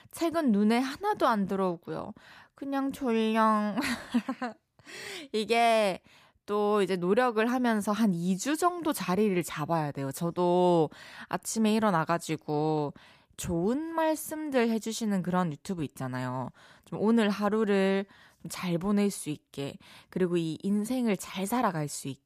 책은 눈에 하나도 안 들어오고요. 그냥 졸령 이게 또 이제 노력을 하면서 한 2주 정도 자리를 잡아야 돼요. 저도 아침에 일어나 가지고 좋은 말씀들 해 주시는 그런 유튜브 있잖아요. 좀 오늘 하루를 잘 보낼 수 있게 그리고 이 인생을 잘 살아갈 수